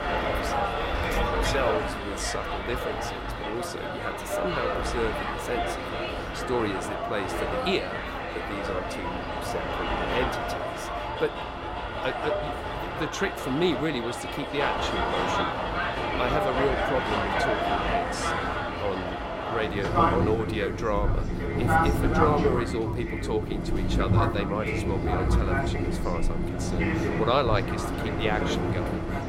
obviously act themselves with subtle differences, but also you had to somehow preserve, in the sense of the story as it plays to the ear, that these are two separate entities. But uh, uh, the, the trick for me really was to keep the action quotient up. I have a real problem with talking heads on radio on audio drama if if a drama is all people talking to each other, they might as well be on television as far as i 'm concerned. What I like is to keep the action going